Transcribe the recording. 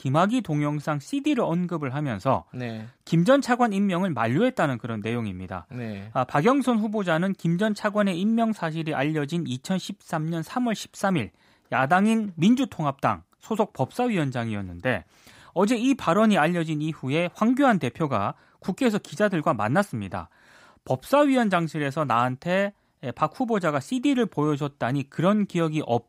동영상 CD를 언급을 하면서 네. 김전 차관 임명을 만료했다는 그런 내용입니다. 네. 아, 박영선 후보자는 김전 차관의 임명 사실이 알려진 2013년 3월 13일 야당인 민주통합당 소속 법사위원장이었는데 어제 이 발언이 알려진 이후에 황교안 대표가 국회에서 기자들과 만났습니다. 법사위원장실에서 나한테 박 후보자가 CD를 보여줬다니 그런 기억이